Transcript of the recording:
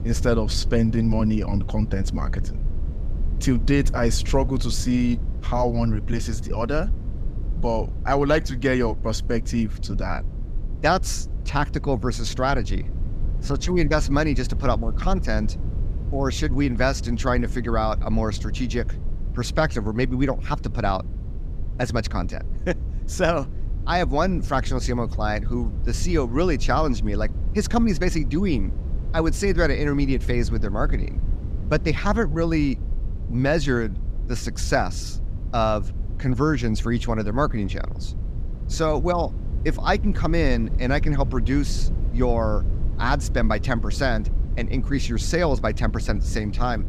instead of spending money on content marketing Till date, I struggle to see how one replaces the other, but I would like to get your perspective to that. That's tactical versus strategy. So, should we invest money just to put out more content, or should we invest in trying to figure out a more strategic perspective, where maybe we don't have to put out as much content? so, I have one fractional CMO client who the CEO really challenged me. Like his company is basically doing, I would say they're at an intermediate phase with their marketing, but they haven't really. Measured the success of conversions for each one of their marketing channels. So, well, if I can come in and I can help reduce your ad spend by 10% and increase your sales by 10% at the same time,